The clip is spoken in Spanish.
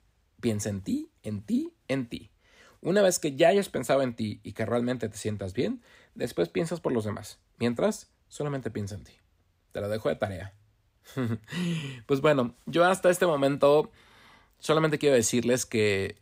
piensa en ti, en ti, en ti. Una vez que ya hayas pensado en ti y que realmente te sientas bien, después piensas por los demás. Mientras, solamente piensa en ti. Te lo dejo de tarea. Pues bueno, yo hasta este momento solamente quiero decirles que